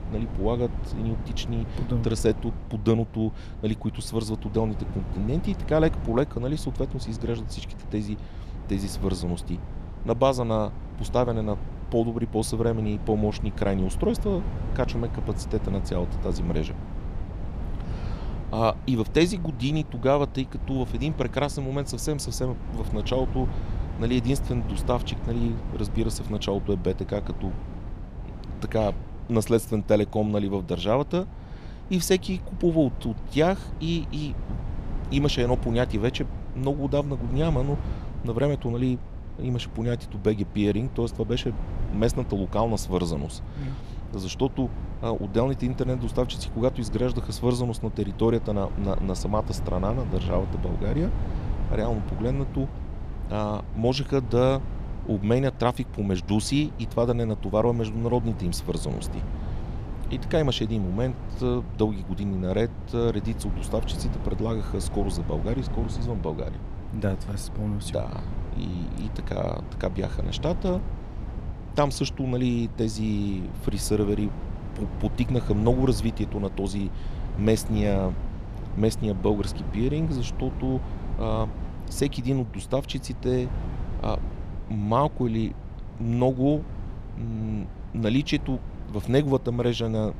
нали, полагат ни оптични, по трасето, по дъното, нали, които свързват отделните континенти и така лека по лека, нали, съответно се изграждат всичките тези, тези свързаности. На база на поставяне на по-добри, по-съвремени и по-мощни крайни устройства качваме капацитета на цялата тази мрежа. А, и в тези години тогава, тъй като в един прекрасен момент, съвсем съвсем в началото, нали, единствен доставчик, нали, разбира се, в началото е БТК като така, наследствен телеком нали, в държавата. И всеки купува от, от тях, и, и имаше едно понятие вече, много отдавна го няма, но на времето нали, имаше понятието bgp Peering, т.е. това беше местната локална свързаност. Yeah. Защото Отделните интернет доставчици, когато изграждаха свързаност на територията на, на, на самата страна, на държавата България, реално погледнато, а, можеха да обменят трафик помежду си и това да не натоварва международните им свързаности. И така имаше един момент, дълги години наред, редица от доставчиците предлагаха скоро за България, скоро м-м. си извън България. Да, това се спомнявам си. Пълносил. Да, и, и така, така бяха нещата. Там също, нали, тези фри сървери Потигнаха много развитието на този местния, местния български пиринг, защото всеки един от доставчиците, а, малко или много м- наличието в неговата мрежа на м-